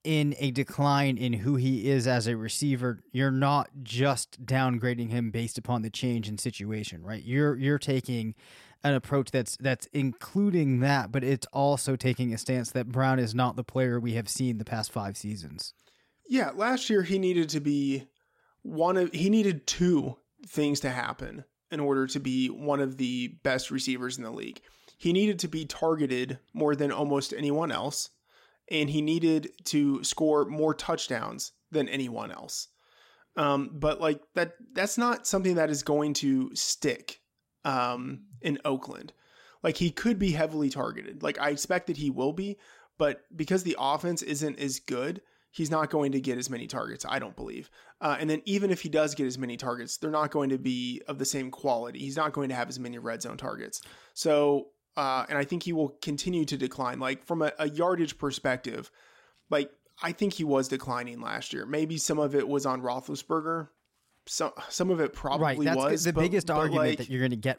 in a decline in who he is as a receiver. You're not just downgrading him based upon the change in situation, right? You're you're taking an approach that's that's including that, but it's also taking a stance that Brown is not the player we have seen the past 5 seasons. Yeah, last year he needed to be one of, he needed two things to happen in order to be one of the best receivers in the league. He needed to be targeted more than almost anyone else, and he needed to score more touchdowns than anyone else. Um, but like that, that's not something that is going to stick um in Oakland. Like he could be heavily targeted. Like I expect that he will be, but because the offense isn't as good. He's not going to get as many targets, I don't believe. Uh, and then, even if he does get as many targets, they're not going to be of the same quality. He's not going to have as many red zone targets. So, uh, and I think he will continue to decline. Like, from a, a yardage perspective, like, I think he was declining last year. Maybe some of it was on Roethlisberger. So, some of it probably right. That's was. Good. The but, biggest but argument like, that you're going to